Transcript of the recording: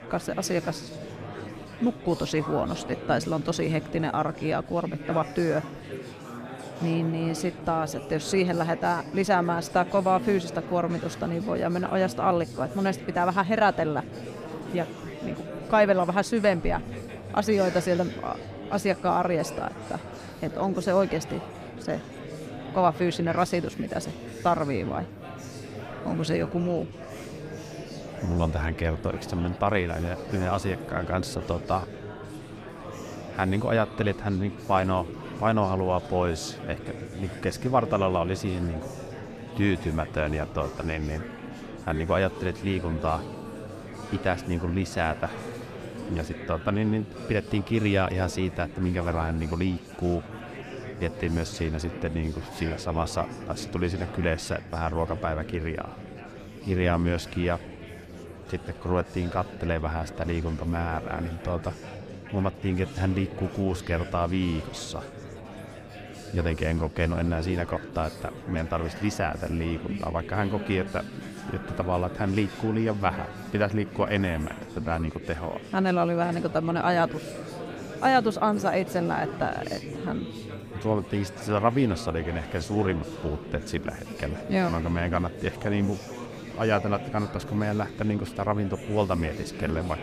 se asiakas nukkuu tosi huonosti tai sillä on tosi hektinen arki ja kuormittava työ, niin, niin sitten taas, että jos siihen lähdetään lisäämään sitä kovaa fyysistä kuormitusta, niin voi mennä ajasta allikkoon. Että monesti pitää vähän herätellä ja niinku, kaivella vähän syvempiä asioita sieltä asiakkaan arjesta, että, että onko se oikeasti se kova fyysinen rasitus, mitä se tarvii vai onko se joku muu mulla on tähän kertoa yksi tarina yhden, asiakkaan kanssa. Tota, hän niin kuin ajatteli, että hän niin kuin paino, paino, haluaa pois. Ehkä niin keskivartalolla oli siihen niin kuin tyytymätön. Ja tuota, niin, niin, hän niin kuin ajatteli, että liikuntaa pitäisi niin kuin lisätä. Ja sit, tuota, niin, niin pidettiin kirjaa ihan siitä, että minkä verran hän niin kuin liikkuu. Pidettiin myös siinä, sitten, niin kuin siinä samassa, tai se tuli siinä kyleessä, että vähän ruokapäiväkirjaa kirjaa myöskin. Ja sitten kun ruvettiin kattelemaan vähän sitä liikuntamäärää, niin tuota, huomattiinkin, että hän liikkuu kuusi kertaa viikossa. Jotenkin en kokenut enää siinä kohtaa, että meidän tarvitsisi lisätä liikuntaa. Mm. Vaikka hän koki, että, että, tavallaan, että hän liikkuu liian vähän. Pitäisi liikkua enemmän, että tämä niin tehoaa. Hänellä oli vähän niin tämmöinen ajatusansa ajatus itsellä, että, että hän... huomattiin, että ravinnossa olikin ehkä suurimmat puutteet sillä hetkellä. Jolloin meidän kannatti ehkä... Niin kuin Ajatellaan, että kannattaisiko meidän lähteä sitä ravintopuolta mietiskelle, mm.